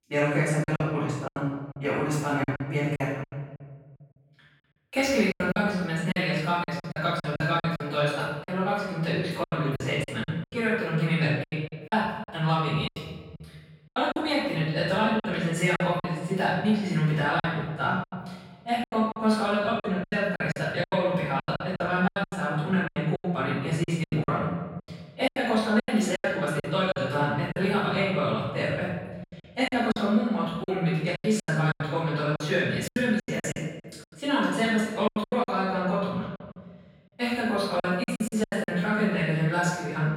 ja lukee sen vielä uudestaan ja uudestaan ja vielä kerran. Keskiviikkona 24.8.2018 kello 21.37 kirjoittanut nimimerkki Fat and Loving It. Oletko miettinyt, että laiduttamisen sijaan pohtisit sitä, miksi sinun pitää laihduttaa? Ehkä koska olet oppinut telkkarista ja koulun pihalta, että vain laihat saavat unelmien kumppanin ja siistin uran. Ehkä koska lehdissä jatkuvasti toitotetaan, että lihava ei voi olla terve. Ehkä koska mummot, kummit ja kaimat kommentoivat syömiä syömisiäsi. Sinä olet selvästi ollut ruoka-aikaan kotona. Ehkä koska olet itse sisäistänyt rakenteellisen läskivihan,